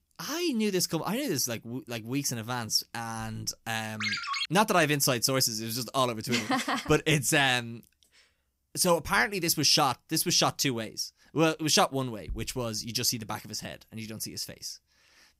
I knew this couple, I knew this like w- like weeks in advance, and um. Not that I have inside sources, it was just all over Twitter. but it's um so apparently this was shot. This was shot two ways. Well, it was shot one way, which was you just see the back of his head and you don't see his face